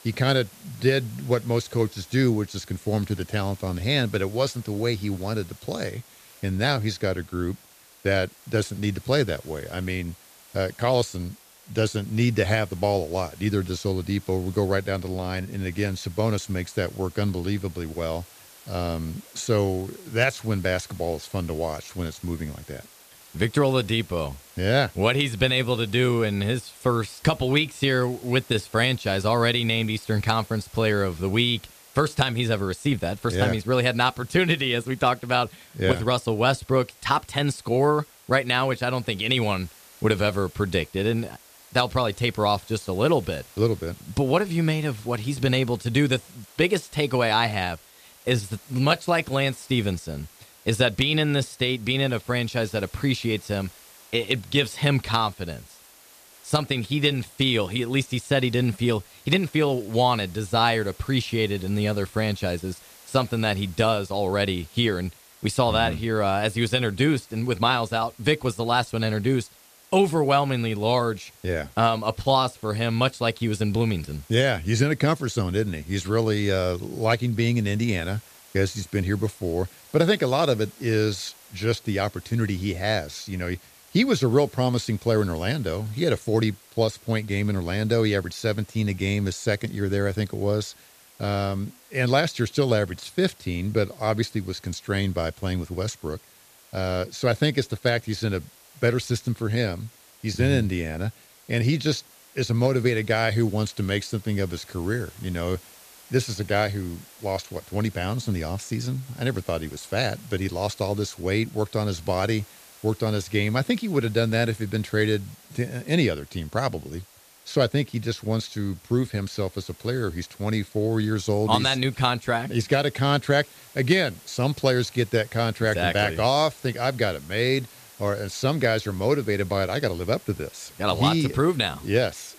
He kind of did what most coaches do, which is conform to the talent on hand, but it wasn't the way he wanted to play. And now he's got a group that doesn't need to play that way. I mean, uh, Collison doesn't need to have the ball a lot. Neither does Oladipo we go right down to the line. And again, Sabonis makes that work unbelievably well. Um, so that's when basketball is fun to watch when it's moving like that. Victor Oladipo yeah what he's been able to do in his first couple weeks here with this franchise, already named Eastern Conference Player of the Week, first time he's ever received that, first yeah. time he's really had an opportunity, as we talked about yeah. with Russell Westbrook, top ten score right now, which I don't think anyone would have ever predicted. And that'll probably taper off just a little bit a little bit. But what have you made of what he's been able to do? The th- biggest takeaway I have is that, much like Lance Stevenson, is that being in this state, being in a franchise that appreciates him, it gives him confidence, something he didn't feel. He at least he said he didn't feel he didn't feel wanted, desired, appreciated in the other franchises. Something that he does already here, and we saw mm-hmm. that here uh, as he was introduced. And with Miles out, Vic was the last one introduced. Overwhelmingly large, yeah. um, Applause for him, much like he was in Bloomington. Yeah, he's in a comfort zone, isn't he? He's really uh, liking being in Indiana. Guess he's been here before, but I think a lot of it is just the opportunity he has. You know. He, he was a real promising player in orlando. he had a 40 plus point game in orlando. he averaged 17 a game his second year there, i think it was. Um, and last year still averaged 15, but obviously was constrained by playing with westbrook. Uh, so i think it's the fact he's in a better system for him. he's mm-hmm. in indiana. and he just is a motivated guy who wants to make something of his career. you know, this is a guy who lost what 20 pounds in the off season. i never thought he was fat, but he lost all this weight, worked on his body. Worked on his game. I think he would have done that if he'd been traded to any other team, probably. So I think he just wants to prove himself as a player. He's 24 years old. On he's, that new contract. He's got a contract. Again, some players get that contract exactly. and back off, think, I've got it made. Or and some guys are motivated by it. I got to live up to this. Got a lot he, to prove now. Yes.